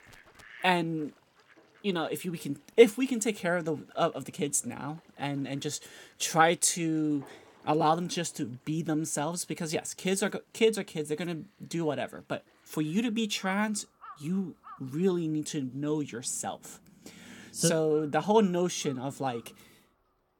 and you know if you, we can if we can take care of the of, of the kids now and and just try to allow them just to be themselves because yes kids are kids are kids they're going to do whatever but for you to be trans you really need to know yourself so, so the whole notion of like